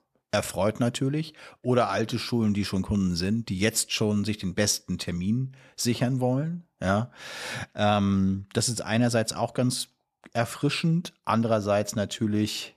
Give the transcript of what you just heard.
erfreut natürlich. Oder alte Schulen, die schon Kunden sind, die jetzt schon sich den besten Termin sichern wollen. Ja? Das ist einerseits auch ganz erfrischend, andererseits natürlich